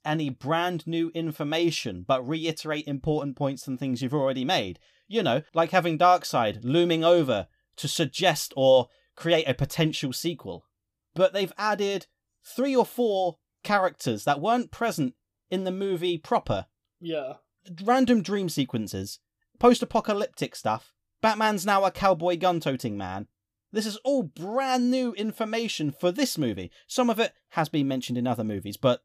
any brand new information but reiterate important points and things you've already made. You know, like having Darkseid looming over to suggest or create a potential sequel. But they've added three or four characters that weren't present in the movie proper. Yeah. Random dream sequences, post apocalyptic stuff. Batman's now a cowboy gun toting man. This is all brand new information for this movie. Some of it has been mentioned in other movies, but